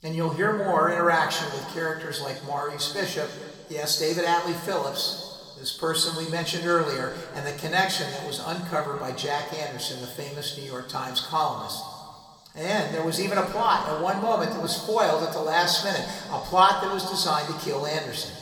and you'll hear more interaction with characters like Maurice Bishop, yes, David Attlee Phillips, this person we mentioned earlier, and the connection that was uncovered by Jack Anderson, the famous New York Times columnist. And there was even a plot at one moment that was foiled at the last minute, a plot that was designed to kill Anderson.